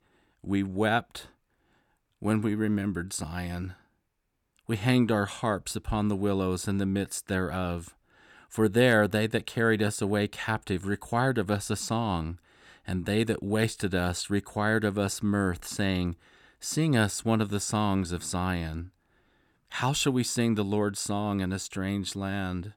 we wept when we remembered Zion. We hanged our harps upon the willows in the midst thereof. For there they that carried us away captive required of us a song, and they that wasted us required of us mirth, saying, Sing us one of the songs of Zion. How shall we sing the Lord's song in a strange land?